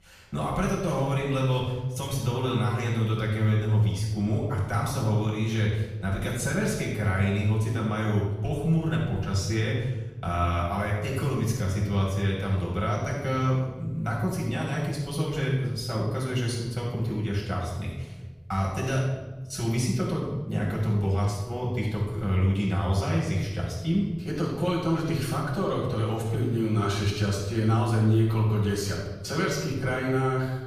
No a preto to hovorím, lebo som si dovolil nahliadnúť do takého jedného výskumu a tam sa hovorí, že napríklad severské krajiny, hoci tam majú pochmúrne počasie, ale ekonomická situácia je tam dobrá, tak na konci dňa nejakým spôsobom že sa ukazuje, že sú celkom tí ľudia šťastní. A teda súvisí toto nejaké to bohatstvo týchto ľudí naozaj s ich šťastím? Je to kvôli tomu, že tých faktorov, ktoré ovplyvňujú naše šťastie, je naozaj niekoľko desiatok. V severských krajinách